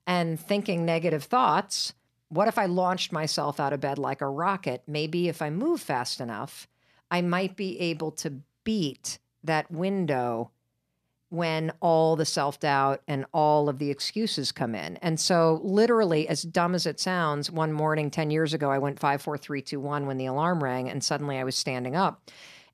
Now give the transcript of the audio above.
and thinking negative thoughts, what if I launched myself out of bed like a rocket? Maybe if I move fast enough, I might be able to beat that window when all the self doubt and all of the excuses come in. And so, literally, as dumb as it sounds, one morning 10 years ago, I went 54321 when the alarm rang, and suddenly I was standing up.